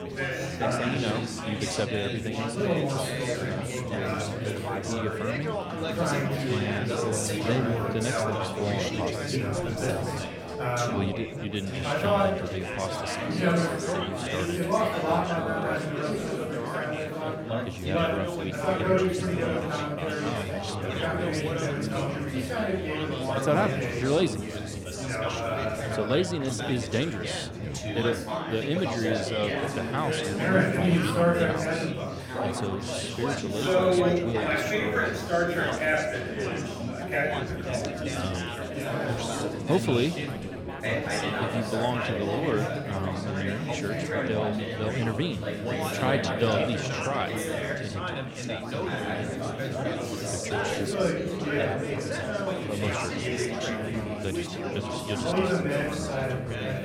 Next thing you know, you've accepted everything else in the culture. Uh, you're now LGBT affirming and uh, then the next step is full on apostasy well you, di- you didn't just jump into the apostasy right you started because you were tired because mm. you had a rough week at work and you thought oh it's just better for me to sleep in on sunday that's how it happens you're lazy mm. so laziness is dangerous yeah. It'll, the imagery is of the house your roof falling in on your house and so spiritual laziness will destroy your life um hopefully if you belong to the Lord um and you're in church, they'll they'll intervene. They'll try to they'll at least try to intervene um through church discipline. But most churches won't. Yeah. They just they just you'll just disappear. Mm-hmm.